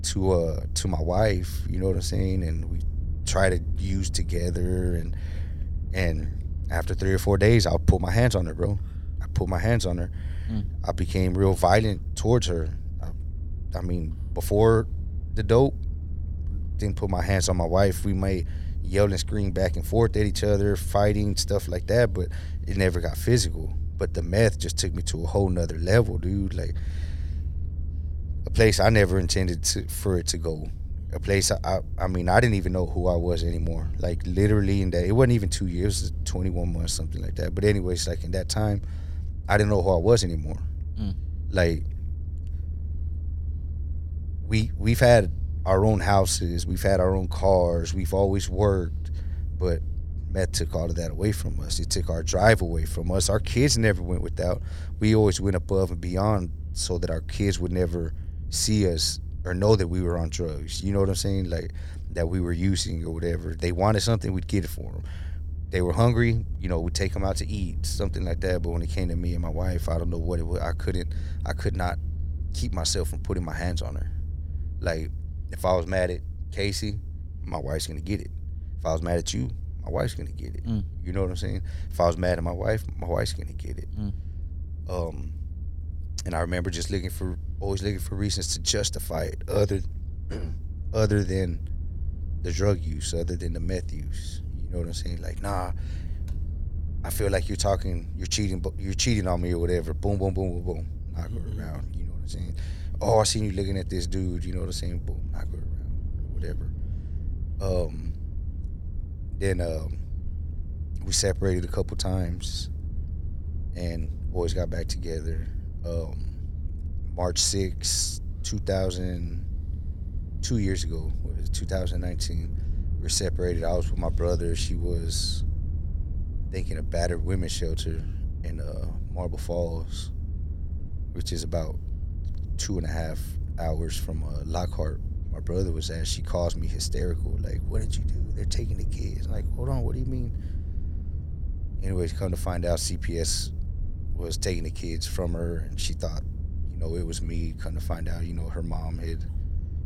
to uh to my wife you know what I'm saying and we try to use together and and after three or four days I'll put my hands on her bro I put my hands on her mm. I became real violent towards her I, I mean before the dope didn't put my hands on my wife we might yell and scream back and forth at each other fighting stuff like that but it never got physical but the meth just took me to a whole nother level dude like a place I never intended to, for it to go. A place I, I i mean, I didn't even know who I was anymore. Like, literally, in that, it wasn't even two years, it was 21 months, something like that. But, anyways, like, in that time, I didn't know who I was anymore. Mm. Like, we, we've had our own houses, we've had our own cars, we've always worked, but meth took all of that away from us. It took our drive away from us. Our kids never went without. We always went above and beyond so that our kids would never. See us or know that we were on drugs, you know what I'm saying? Like that, we were using or whatever. They wanted something, we'd get it for them. They were hungry, you know, we'd take them out to eat, something like that. But when it came to me and my wife, I don't know what it was. I couldn't, I could not keep myself from putting my hands on her. Like, if I was mad at Casey, my wife's gonna get it. If I was mad at you, my wife's gonna get it. Mm. You know what I'm saying? If I was mad at my wife, my wife's gonna get it. Mm. Um, and I remember just looking for. Always looking for reasons To justify it Other Other than The drug use Other than the meth use You know what I'm saying Like nah I feel like you're talking You're cheating You're cheating on me Or whatever Boom boom boom boom boom. Knock mm-hmm. her around You know what I'm saying Oh I seen you looking at this dude You know what I'm saying Boom knock her around Or whatever Um Then um We separated a couple times And Always got back together Um March 6 2000, two years ago was 2019 we' were separated I was with my brother she was thinking a battered women's shelter in uh Marble Falls which is about two and a half hours from uh, Lockhart my brother was at. she caused me hysterical like what did you do they're taking the kids I'm like hold on what do you mean anyways come to find out CPS was taking the kids from her and she thought, you know, it was me coming to find out, you know, her mom had